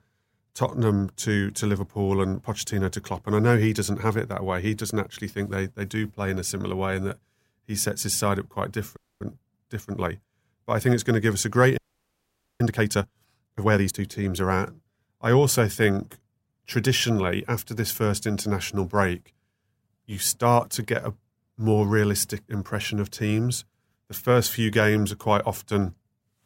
Tottenham to to Liverpool and Pochettino to Klopp. And I know he doesn't have it that way. He doesn't actually think they, they do play in a similar way and that he sets his side up quite different differently. But I think it's going to give us a great indicator of where these two teams are at. I also think traditionally, after this first international break, you start to get a more realistic impression of teams. The first few games are quite often.